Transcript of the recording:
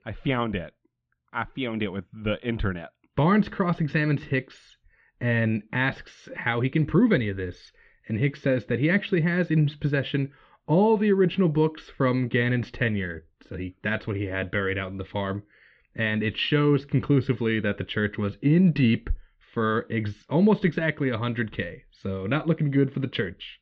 I found it. I found it with the internet. Barnes cross-examines Hicks and asks how he can prove any of this, and Hicks says that he actually has in his possession all the original books from Gannon's tenure, so he, that's what he had buried out in the farm, and it shows conclusively that the church was in deep for ex- almost exactly hundred k. So not looking good for the church.